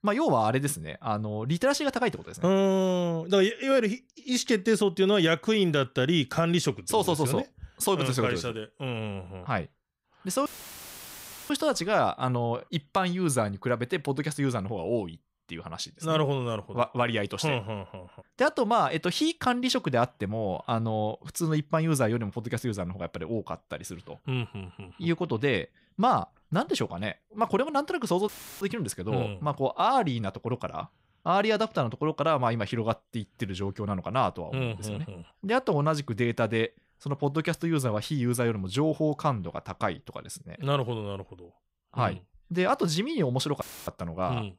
まあ。要はあれですね、あのリテラシーが高いってことですね。うんだからい,いわゆる意思決定層っていうのは、役員だったり、管理職、そういうことですよ、ね、そうそうそういでそういう人たちがあの一般ユーザーに比べて、ポッドキャストユーザーの方が多いっていう話です、ね。なるほど、なるほど。割合として。うんうんうんうん、で、あと、まあ、えっと、非管理職であってもあの、普通の一般ユーザーよりも、ポッドキャストユーザーの方がやっぱり多かったりすると、うんうんうんうん、いうことで、まあ、なんでしょうかね、まあ、これもなんとなく想像できるんですけど、うんうん、まあこう、アーリーなところから、アーリーアダプターのところから、まあ、今、広がっていってる状況なのかなとは思うんですよね。うんうんうん、であと同じくデータでそのポッドキャストユーザーは非ユーザーよりも情報感度が高いとかですね。なるほどなるほど。はいうん、で、あと地味に面白かったのが、うん